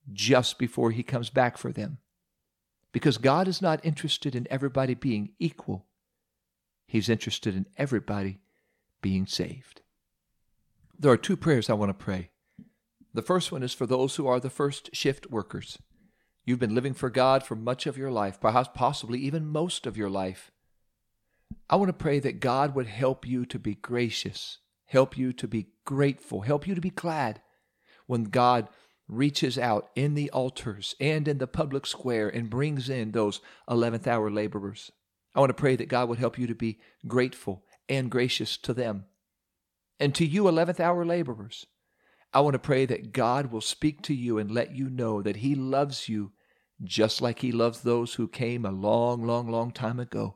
just before He comes back for them because God is not interested in everybody being equal. He's interested in everybody being saved. There are two prayers I want to pray. The first one is for those who are the first shift workers. You've been living for God for much of your life, perhaps possibly even most of your life. I want to pray that God would help you to be gracious, help you to be grateful, help you to be glad when God Reaches out in the altars and in the public square and brings in those 11th hour laborers. I want to pray that God will help you to be grateful and gracious to them. And to you, 11th hour laborers, I want to pray that God will speak to you and let you know that He loves you just like He loves those who came a long, long, long time ago.